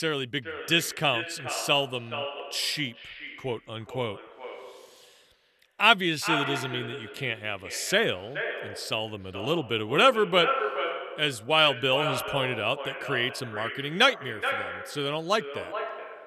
big discounts and sell them cheap. Quote unquote. Obviously, that doesn't mean that you can't have a sale and sell them at a little bit or whatever, but as wild bill has pointed out that creates a marketing nightmare for them so they don't like that